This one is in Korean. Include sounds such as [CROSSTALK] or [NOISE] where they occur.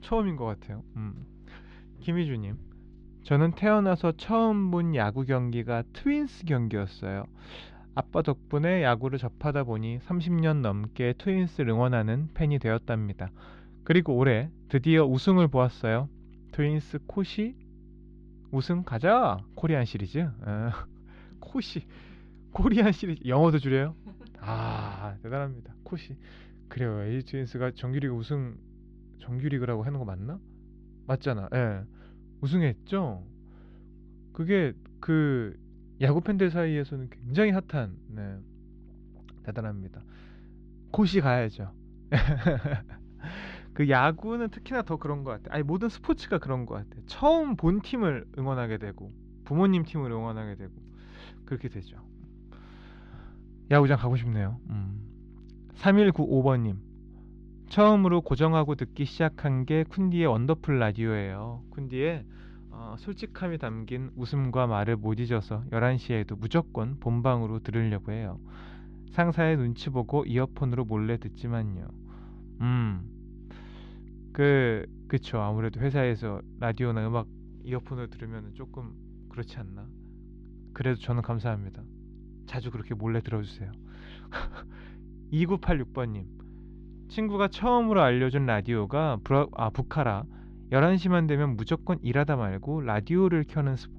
처음인 것 같아요. 음. 김희주님. 저는 태어나서 처음 본 야구 경기가 트윈스 경기였어요. 아빠 덕분에 야구를 접하다 보니 30년 넘게 트윈스를 응원하는 팬이 되었답니다. 그리고 올해 드디어 우승을 보았어요. 트윈스 코시. 우승 가자 코리안 시리즈 [LAUGHS] 코시 코리안 시리즈 영어도 줄여요 아 대단합니다 코시 그래요 에이치스가 정규리그 우승 정규리그라고 하는 거 맞나 맞잖아 예 네. 우승했죠 그게 그 야구 팬들 사이에서는 굉장히 핫한 네. 대단합니다 코시 가야죠 [LAUGHS] 그 야구는 특히나 더 그런 것같아 아니 모든 스포츠가 그런 것같아 처음 본 팀을 응원하게 되고 부모님 팀을 응원하게 되고 그렇게 되죠. 야구장 가고 싶네요. 음. 3195번님. 처음으로 고정하고 듣기 시작한 게 쿤디의 언더풀 라디오예요. 쿤디의 어, 솔직함이 담긴 웃음과 말을 못 잊어서 11시에도 무조건 본방으로 들으려고 해요. 상사의 눈치 보고 이어폰으로 몰래 듣지만요. 음 그렇죠 아무래도 회사에서 라디오나 음악 이어폰을 들으면 조금 그렇지 않나 그래도 저는 감사합니다 자주 그렇게 몰래 들어주세요 [LAUGHS] 2986번 님 친구가 처음으로 알려준 라디오가 아북카라 11시만 되면 무조건 일하다 말고 라디오를 켜는